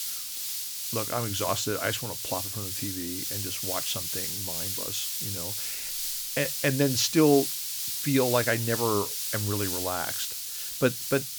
look, I'm exhausted. I just want to plop in front of the TV and just watch something mindless, you know, and, and then still feel like I never am really relaxed but but